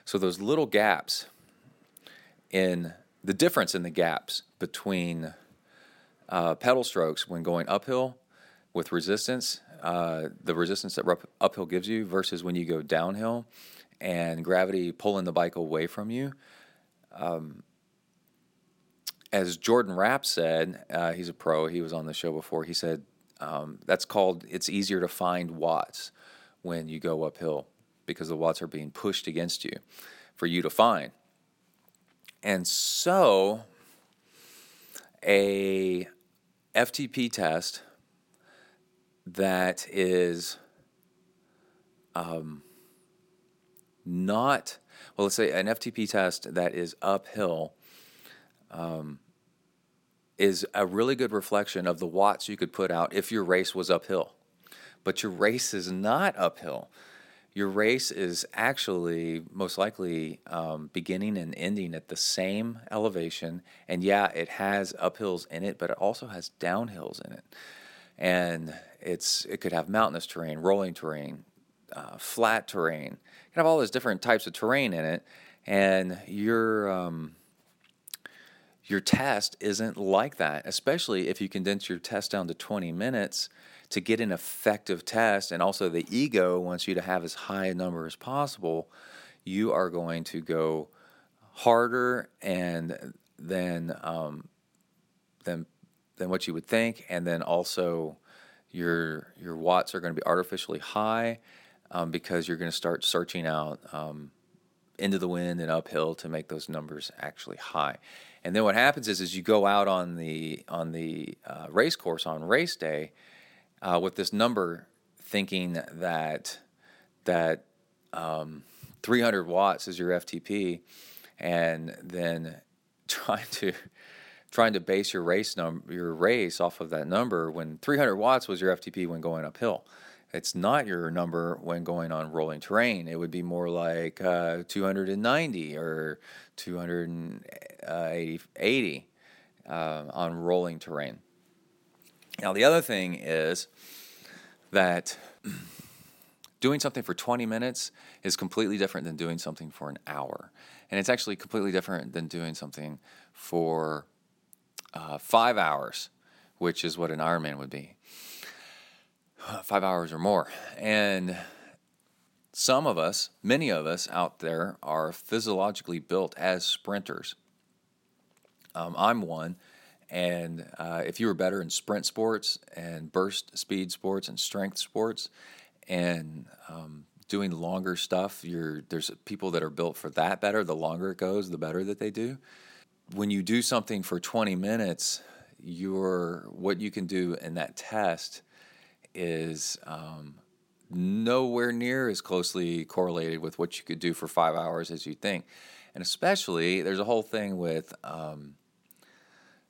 So those little gaps in the difference in the gaps between uh, pedal strokes when going uphill with resistance, uh, the resistance that uphill gives you versus when you go downhill and gravity pulling the bike away from you, um, As Jordan Rapp said, uh, he's a pro, he was on the show before he said, um, that's called it's easier to find watts when you go uphill because the watts are being pushed against you for you to find. And so, a FTP test that is um, not, well, let's say an FTP test that is uphill. Um, is a really good reflection of the watts you could put out if your race was uphill, but your race is not uphill. Your race is actually most likely um, beginning and ending at the same elevation, and yeah, it has uphills in it, but it also has downhills in it and it's it could have mountainous terrain, rolling terrain uh, flat terrain, it could have all those different types of terrain in it, and your um, your test isn't like that, especially if you condense your test down to 20 minutes to get an effective test. And also, the ego wants you to have as high a number as possible. You are going to go harder and then um, than than what you would think. And then also, your your watts are going to be artificially high um, because you're going to start searching out um, into the wind and uphill to make those numbers actually high. And then what happens is is you go out on the, on the uh, race course on Race day uh, with this number thinking that, that um, 300 watts is your FTP, and then trying to trying to base your race, num- your race off of that number when 300 watts was your FTP when going uphill. It's not your number when going on rolling terrain. It would be more like uh, 290 or 280 uh, on rolling terrain. Now, the other thing is that doing something for 20 minutes is completely different than doing something for an hour. And it's actually completely different than doing something for uh, five hours, which is what an Ironman would be. Five hours or more, and some of us, many of us out there, are physiologically built as sprinters. Um, I'm one, and uh, if you were better in sprint sports and burst speed sports and strength sports, and um, doing longer stuff, you're, there's people that are built for that better. The longer it goes, the better that they do. When you do something for 20 minutes, your what you can do in that test. Is um, nowhere near as closely correlated with what you could do for five hours as you think. And especially, there's a whole thing with um,